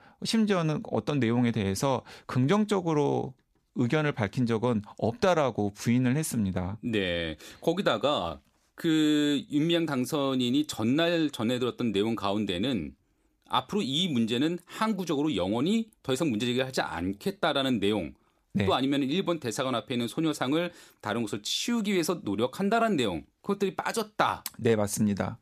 심지어는 어떤 내용에 대해서 긍정적으로 의견을 밝힌 적은 없다라고 부인을 했습니다. 네, 거기다가 그 윤명 당선인이 전날 전해 들었던 내용 가운데는 앞으로 이 문제는 항구적으로 영원히 더 이상 문제제기하지 않겠다라는 내용. 네. 또 아니면 일본 대사관 앞에 있는 소녀상을 다른 곳을 치우기 위해서 노력한다라는 내용 그것들이 빠졌다 네 맞습니다